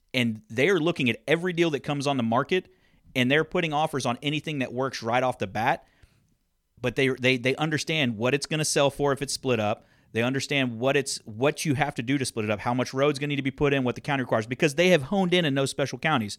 and they're looking at every deal that comes on the market, and they're putting offers on anything that works right off the bat. But they they, they understand what it's going to sell for if it's split up. They understand what it's what you have to do to split it up, how much road's going to need to be put in, what the county requires, because they have honed in in those special counties.